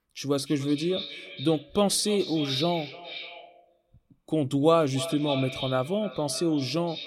Tu vois ce que je veux dire Donc, pensez aux gens qu'on doit justement mettre en avant, pensez aux gens